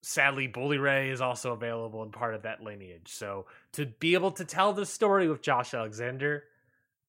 sadly bully ray is also available and part of that lineage so to be able to tell the story with josh alexander